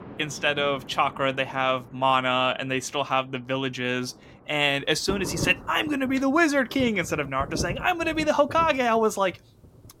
Instead of chakra, they have mana and they still have the villages. And as soon as he said, I'm going to be the wizard king, instead of Naruto saying, I'm going to be the Hokage, I was like,